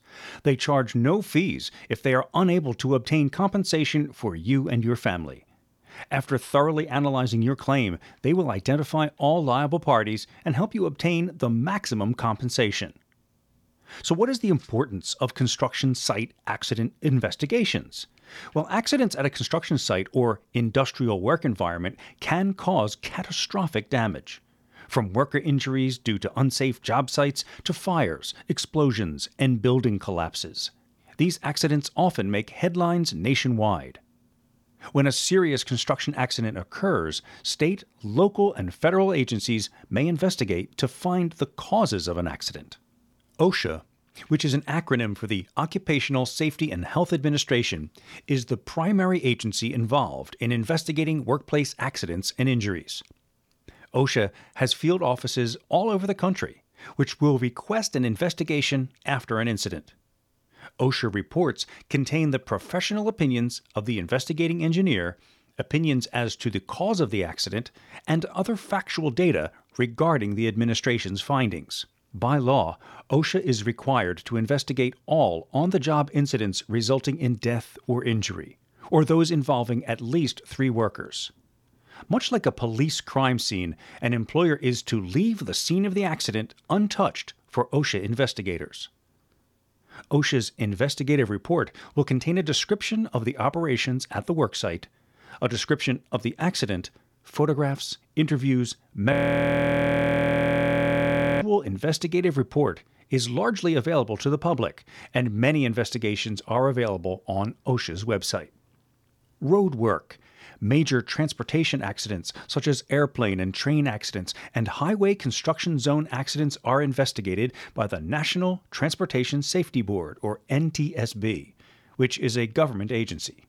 They charge no fees if they are unable to obtain compensation for you and your family. After thoroughly analyzing your claim, they will identify all liable parties and help you obtain the maximum compensation. So, what is the importance of construction site accident investigations? Well, accidents at a construction site or industrial work environment can cause catastrophic damage, from worker injuries due to unsafe job sites to fires, explosions, and building collapses. These accidents often make headlines nationwide. When a serious construction accident occurs, state, local, and federal agencies may investigate to find the causes of an accident. OSHA, which is an acronym for the Occupational Safety and Health Administration, is the primary agency involved in investigating workplace accidents and injuries. OSHA has field offices all over the country which will request an investigation after an incident. OSHA reports contain the professional opinions of the investigating engineer, opinions as to the cause of the accident, and other factual data regarding the administration's findings. By law, OSHA is required to investigate all on the job incidents resulting in death or injury, or those involving at least three workers. Much like a police crime scene, an employer is to leave the scene of the accident untouched for OSHA investigators. OSHA's investigative report will contain a description of the operations at the worksite, a description of the accident, photographs, interviews, measurements, eventual investigative report is largely available to the public, and many investigations are available on OSHA's website. Road work, major transportation accidents such as airplane and train accidents, and highway construction zone accidents are investigated by the National Transportation Safety Board, or NTSB, which is a government agency.